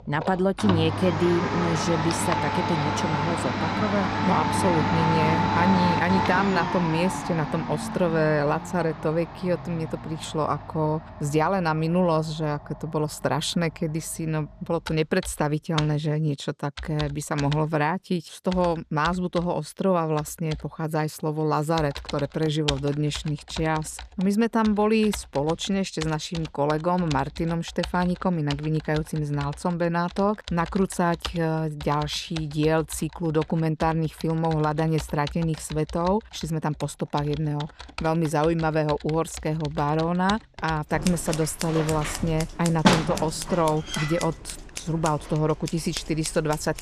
Napadlo ti niekedy, že by sa takéto niečo mohlo zopakovať? No absolútne nie. Ani, ani tam na tom mieste, na tom ostrove Lacaretoveky, o tom mne to prišlo ako vzdialená minulosť, že ako to bolo strašné kedysi, no bolo to nepredstaviteľné, že niečo také by sa mohlo vrátiť. Z toho má Názbu toho ostrova vlastne pochádza aj slovo Lazaret, ktoré prežilo do dnešných čias. My sme tam boli spoločne ešte s našim kolegom Martinom Štefánikom, inak vynikajúcim znalcom Benátok, nakrúcať ďalší diel cyklu dokumentárnych filmov Hľadanie stratených svetov. šli sme tam po stopách jedného veľmi zaujímavého uhorského baróna a tak sme sa dostali vlastne aj na tento ostrov, kde od zhruba od toho roku